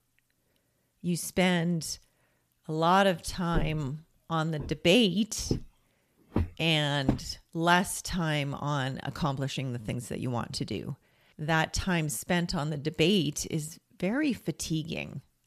You spend a lot of time on the debate and less time on accomplishing the things that you want to do. That time spent on the debate is very fatiguing.